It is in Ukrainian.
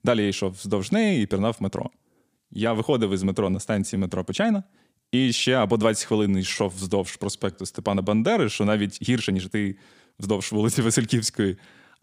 Далі я йшов здовж неї і пірнав метро. Я виходив із метро на станції метро Почайна. І ще або 20 хвилин йшов вздовж проспекту Степана Бандери, що навіть гірше ніж йти вздовж вулиці Васильківської,